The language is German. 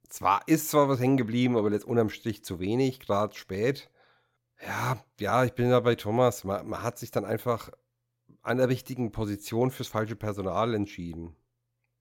Zwar ist zwar was hängen geblieben, aber jetzt Strich zu wenig, gerade spät. Ja, ja, ich bin da bei Thomas, man, man hat sich dann einfach an der richtigen Position fürs falsche Personal entschieden